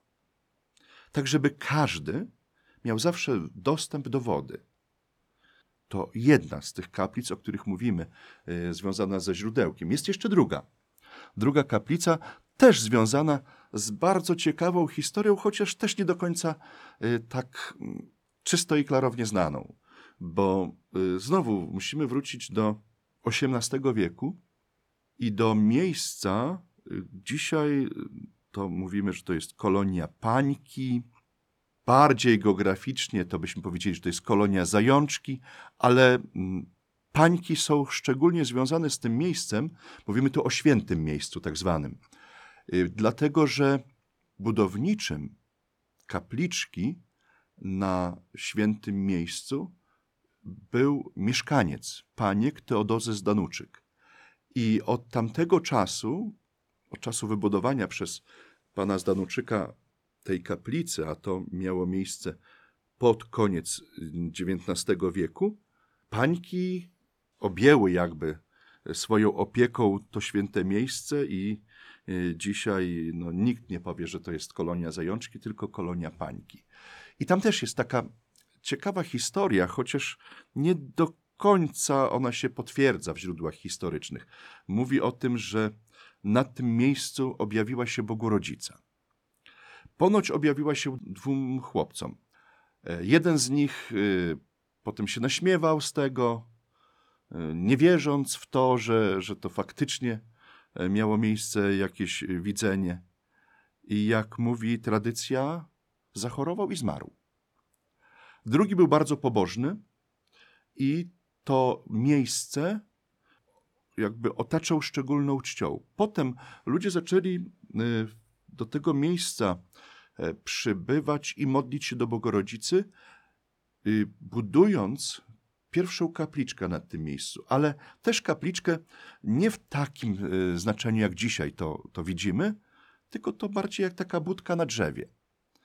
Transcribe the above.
Tak żeby każdy miał zawsze dostęp do wody, to jedna z tych kaplic, o których mówimy, związana ze źródełkiem, jest jeszcze druga. Druga kaplica. Też związana z bardzo ciekawą historią, chociaż też nie do końca tak czysto i klarownie znaną, bo znowu musimy wrócić do XVIII wieku i do miejsca. Dzisiaj to mówimy, że to jest kolonia pańki, bardziej geograficznie to byśmy powiedzieli, że to jest kolonia zajączki, ale pańki są szczególnie związane z tym miejscem, mówimy tu o świętym miejscu tak zwanym. Dlatego, że budowniczym kapliczki na świętym miejscu był mieszkaniec, paniek z Danuczyk. I od tamtego czasu, od czasu wybudowania przez pana Danuczyka, tej kaplicy, a to miało miejsce pod koniec XIX wieku, pańki objęły jakby. Swoją opieką to święte miejsce, i dzisiaj no, nikt nie powie, że to jest kolonia zajączki, tylko kolonia pańki. I tam też jest taka ciekawa historia, chociaż nie do końca ona się potwierdza w źródłach historycznych. Mówi o tym, że na tym miejscu objawiła się Bogu rodzica. Ponoć objawiła się dwóm chłopcom. E, jeden z nich y, potem się naśmiewał z tego. Nie wierząc w to, że, że to faktycznie miało miejsce jakieś widzenie, i jak mówi tradycja, zachorował i zmarł. Drugi był bardzo pobożny i to miejsce, jakby otaczał szczególną czcią. Potem ludzie zaczęli do tego miejsca przybywać i modlić się do Bogorodzicy, budując. Pierwszą kapliczkę na tym miejscu, ale też kapliczkę nie w takim znaczeniu, jak dzisiaj to, to widzimy, tylko to bardziej jak taka budka na drzewie.